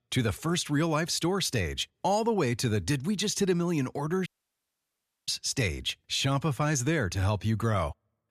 to the first real-life store stage all the way to the did we just hit a million orders stage shopify's there to help you grow